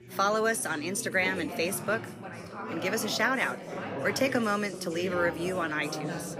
follow us on instagram and facebook and give us a shout out or take a moment to leave a review on itunes